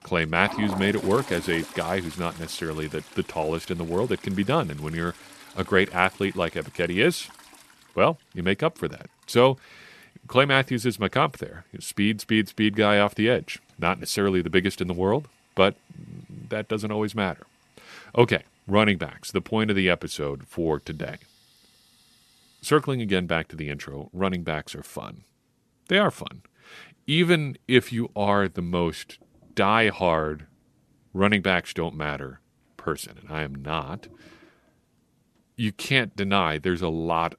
Clay Matthews made it work as a guy who's not necessarily the, the tallest in the world. It can be done. And when you're a great athlete like Epiketty is, well, you make up for that. So Clay Matthews is my comp there. Speed, speed, speed guy off the edge. Not necessarily the biggest in the world, but that doesn't always matter. Okay, running backs, the point of the episode for today circling again back to the intro running backs are fun they are fun even if you are the most die hard running backs don't matter person and i am not you can't deny there's a lot